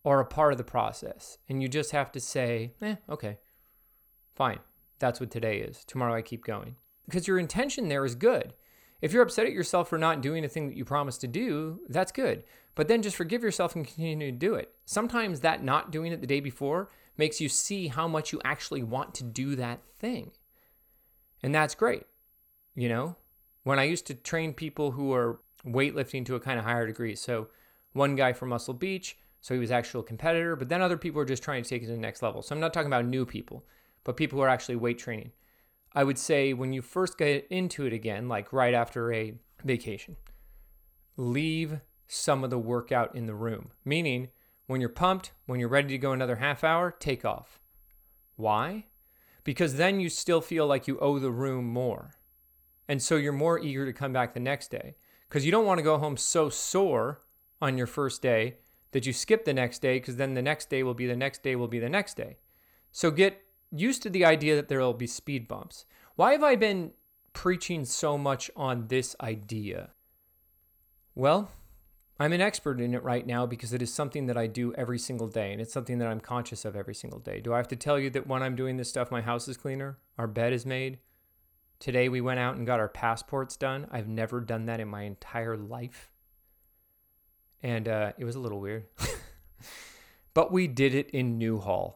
are a part of the process and you just have to say eh, okay fine that's what today is tomorrow i keep going because your intention there is good if you're upset at yourself for not doing the thing that you promised to do, that's good. But then just forgive yourself and continue to do it. Sometimes that not doing it the day before makes you see how much you actually want to do that thing. And that's great. You know? When I used to train people who are weightlifting to a kind of higher degree. So one guy from Muscle Beach, so he was actual competitor, but then other people are just trying to take it to the next level. So I'm not talking about new people, but people who are actually weight training. I would say when you first get into it again, like right after a vacation, leave some of the workout in the room. Meaning, when you're pumped, when you're ready to go another half hour, take off. Why? Because then you still feel like you owe the room more. And so you're more eager to come back the next day because you don't want to go home so sore on your first day that you skip the next day because then the next day will be the next day will be the next day. So get. Used to the idea that there will be speed bumps. Why have I been preaching so much on this idea? Well, I'm an expert in it right now because it is something that I do every single day and it's something that I'm conscious of every single day. Do I have to tell you that when I'm doing this stuff, my house is cleaner, our bed is made? Today we went out and got our passports done. I've never done that in my entire life. And uh, it was a little weird. but we did it in newhall